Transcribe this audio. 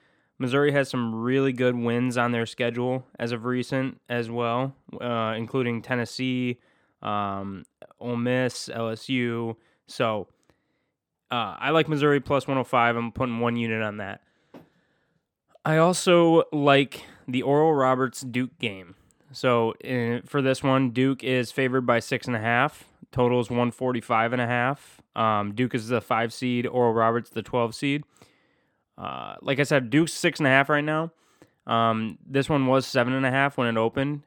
Missouri has some really good wins on their schedule as of recent as well, uh, including Tennessee, um, Ole Miss, LSU. So uh, I like Missouri plus 105. I'm putting one unit on that i also like the oral roberts duke game so uh, for this one duke is favored by six and a half total is one forty-five and a half um, duke is the five seed oral roberts the twelve seed uh, like i said duke's six and a half right now um, this one was seven and a half when it opened